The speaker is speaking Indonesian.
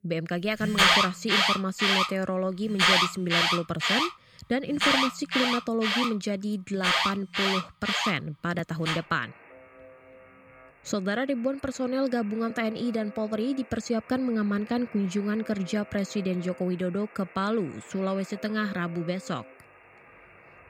BMKG akan mengakurasi informasi meteorologi menjadi 90% dan informasi klimatologi menjadi 80% pada tahun depan. Saudara ribuan personel gabungan TNI dan Polri dipersiapkan mengamankan kunjungan kerja Presiden Joko Widodo ke Palu, Sulawesi Tengah, Rabu besok.